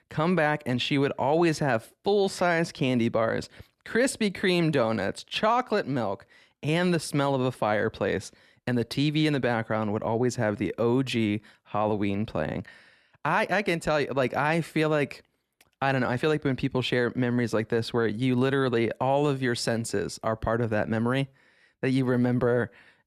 come back, and she would always have full size candy bars, Krispy Kreme donuts, chocolate milk, and the smell of a fireplace. And the TV in the background would always have the OG Halloween playing. I I can tell you, like I feel like. I don't know. I feel like when people share memories like this, where you literally all of your senses are part of that memory, that you remember,